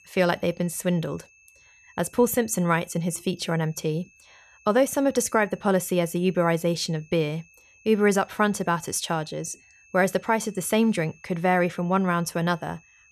feel like they've been swindled. As Paul Simpson writes in his feature on MT, although some have described the policy as a Uberization of beer, Uber is upfront about its charges, whereas the price of the same drink could vary from one round to another,